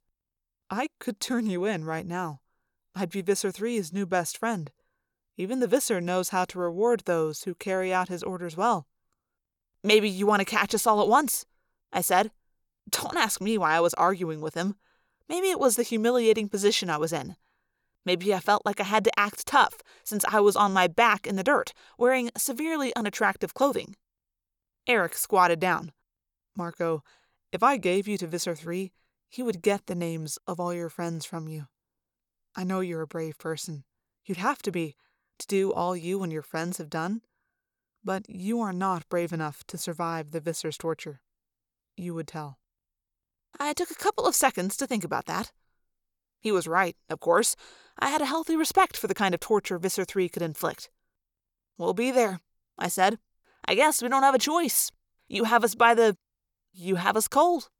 I could turn you in right now. I'd be Visser Three's new best friend. Even the Visser knows how to reward those who carry out his orders well. Maybe you want to catch us all at once? I said. Don't ask me why I was arguing with him. Maybe it was the humiliating position I was in. Maybe I felt like I had to act tough since I was on my back in the dirt wearing severely unattractive clothing. Eric squatted down. Marco, if I gave you to Visser Three. He would get the names of all your friends from you. I know you're a brave person. You'd have to be, to do all you and your friends have done. But you are not brave enough to survive the visser's torture. You would tell. I took a couple of seconds to think about that. He was right, of course. I had a healthy respect for the kind of torture visser three could inflict. We'll be there, I said. I guess we don't have a choice. You have us by the. You have us cold.